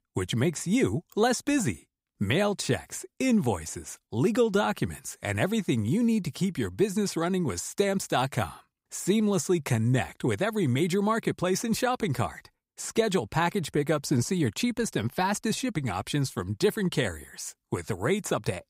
which makes you less busy. Mail checks, invoices, legal documents, and everything you need to keep your business running with Stamps.com seamlessly connect with every major marketplace and shopping cart. Schedule package pickups and see your cheapest and fastest shipping options from different carriers with rates up to